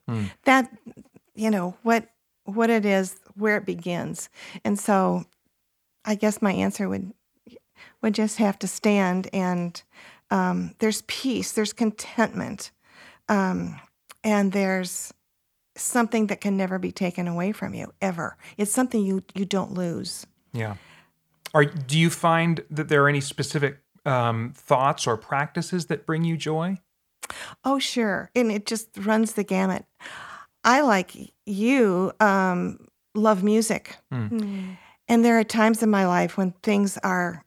hmm. that you know what what it is where it begins and so i guess my answer would we just have to stand and um, there's peace, there's contentment, um, and there's something that can never be taken away from you ever. it's something you you don't lose. yeah. Are, do you find that there are any specific um, thoughts or practices that bring you joy? oh, sure. and it just runs the gamut. i like you. Um, love music. Mm. Mm. and there are times in my life when things are.